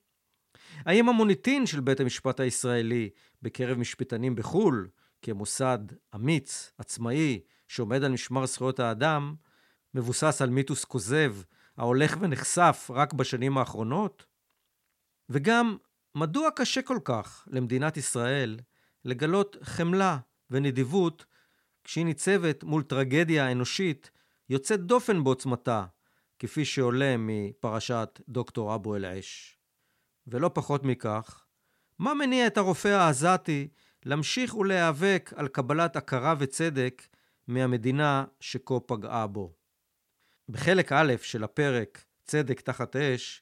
האם המוניטין של בית המשפט הישראלי בקרב משפטנים בחו"ל, כמוסד אמיץ, עצמאי, שעומד על משמר זכויות האדם, מבוסס על מיתוס כוזב ההולך ונחשף רק בשנים האחרונות? וגם, מדוע קשה כל כך למדינת ישראל לגלות חמלה ונדיבות כשהיא ניצבת מול טרגדיה אנושית יוצאת דופן בעוצמתה, כפי שעולה מפרשת דוקטור אבו אל-עאש. ולא פחות מכך, מה מניע את הרופא העזתי להמשיך ולהיאבק על קבלת הכרה וצדק מהמדינה שכה פגעה בו? בחלק א' של הפרק, צדק תחת אש,